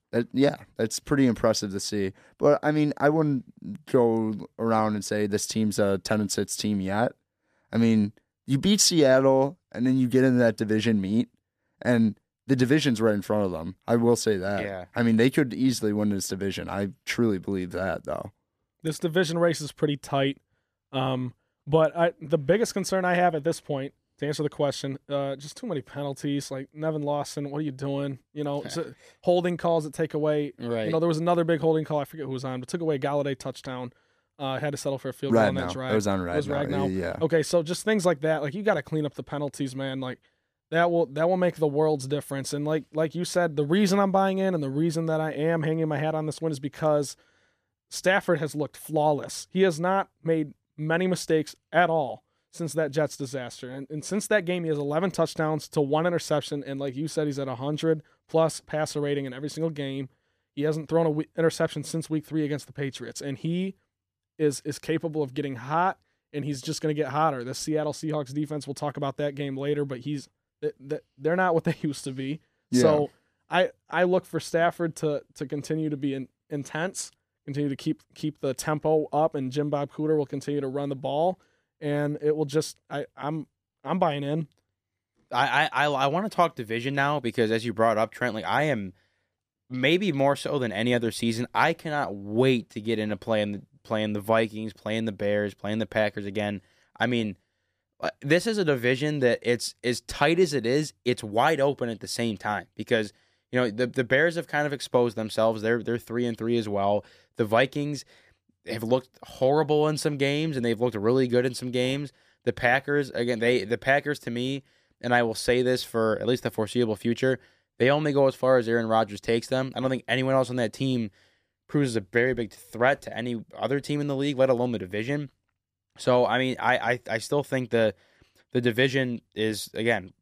It, yeah, that's pretty impressive to see. But I mean, I wouldn't go around and say this team's a 10 and 6 team yet. I mean, you beat Seattle and then you get into that division meet and the divisions right in front of them. I will say that. Yeah. I mean, they could easily win this division. I truly believe that, though. This division race is pretty tight, um, but I, the biggest concern I have at this point to answer the question: uh, just too many penalties. Like Nevin Lawson, what are you doing? You know, uh, holding calls that take away. Right. You know, there was another big holding call. I forget who was on, but took away Galladay touchdown. Uh had to settle for a field right goal. Right It was on. Right it was right now. Right now. Uh, yeah. Okay. So just things like that. Like you got to clean up the penalties, man. Like. That will that will make the world's difference, and like like you said, the reason I'm buying in and the reason that I am hanging my hat on this one is because Stafford has looked flawless. He has not made many mistakes at all since that Jets disaster, and, and since that game, he has 11 touchdowns to one interception. And like you said, he's at hundred plus passer rating in every single game. He hasn't thrown a week, interception since week three against the Patriots, and he is is capable of getting hot, and he's just going to get hotter. The Seattle Seahawks defense, we'll talk about that game later, but he's they're not what they used to be. Yeah. So I I look for Stafford to to continue to be in, intense, continue to keep keep the tempo up, and Jim Bob Cooter will continue to run the ball, and it will just I am I'm, I'm buying in. I I, I, I want to talk division now because as you brought up Trent, like I am maybe more so than any other season, I cannot wait to get into playing playing the Vikings, playing the Bears, playing the Packers again. I mean. This is a division that it's as tight as it is, it's wide open at the same time because, you know, the, the Bears have kind of exposed themselves. They're they're three and three as well. The Vikings have looked horrible in some games and they've looked really good in some games. The Packers, again, they the Packers to me, and I will say this for at least the foreseeable future, they only go as far as Aaron Rodgers takes them. I don't think anyone else on that team proves a very big threat to any other team in the league, let alone the division. So I mean I, I, I still think the the division is again,